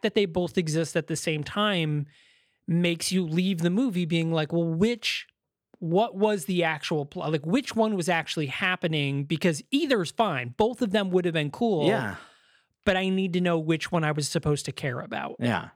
that they both exist at the same time makes you leave the movie being like, well, which? What was the actual plot? Like, which one was actually happening? Because either is fine. Both of them would have been cool. Yeah. But I need to know which one I was supposed to care about. Yeah.